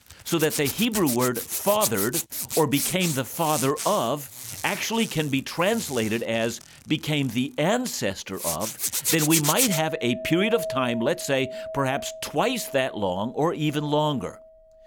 so that the Hebrew word fathered, or became the father of, actually can be translated as became the ancestor of, then we might have a period of time, let's say, perhaps twice that long or even longer.